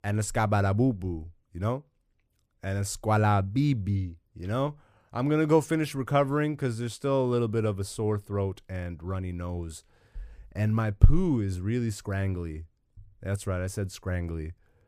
and the sky, bada boo boo. You know? And a squalabibi, you know? I'm going to go finish recovering because there's still a little bit of a sore throat and runny nose. And my poo is really scrangly. That's right, I said scrangly.